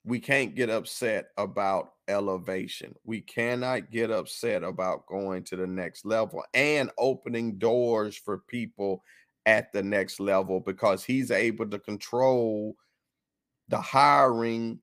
We can't get upset about elevation. We cannot get upset about going to the next level and opening doors for people at the next level because he's able to control the hiring